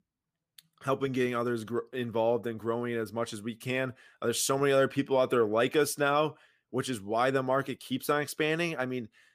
helping getting others gr- involved and growing it as much as we can. Uh, there's so many other people out there like us now, which is why the market keeps on expanding. I mean